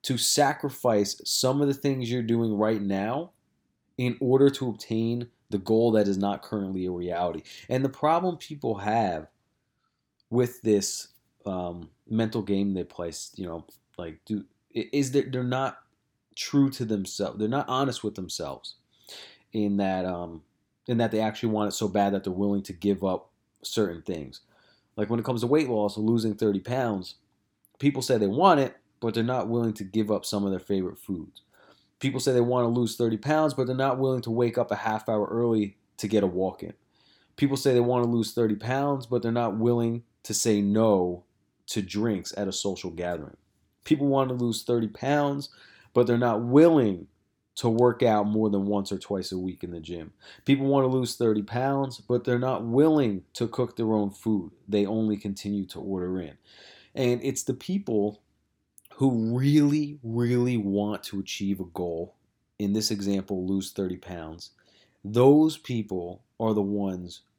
to sacrifice some of the things you're doing right now in order to obtain the goal that is not currently a reality?" And the problem people have with this um, mental game they play, you know, like do is that they're not true to themselves. They're not honest with themselves. In that, um, in that they actually want it so bad that they're willing to give up certain things. Like when it comes to weight loss, losing thirty pounds, people say they want it, but they're not willing to give up some of their favorite foods. People say they want to lose thirty pounds, but they're not willing to wake up a half hour early to get a walk in. People say they want to lose thirty pounds, but they're not willing to say no. To drinks at a social gathering. People want to lose 30 pounds, but they're not willing to work out more than once or twice a week in the gym. People want to lose 30 pounds, but they're not willing to cook their own food. They only continue to order in. And it's the people who really, really want to achieve a goal, in this example, lose 30 pounds, those people are the ones